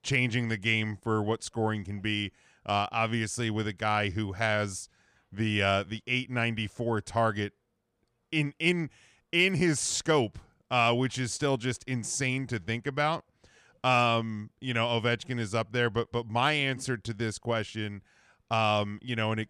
changing the game for what scoring can be uh, obviously with a guy who has the uh, the 894 target in in in his scope uh, which is still just insane to think about. Um, you know Ovechkin is up there, but but my answer to this question, um, you know, and it